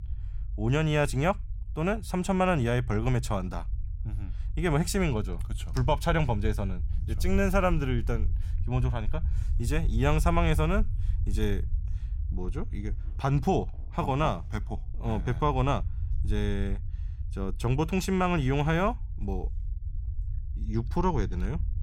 5년 이하 징역 또는 3천만 원 이하의 벌금에 처한다. 이게 뭐 핵심인 거죠. 그쵸. 불법 촬영 범죄에서는 그쵸. 이제 찍는 사람들을 일단 기본적으로 하니까 이제 이양 사망에서는 이제 뭐죠? 이게 반포하거나 어, 어, 배포, 어 네. 배포하거나 이제 저 정보통신망을 이용하여 뭐 유포라고 해야 되나요?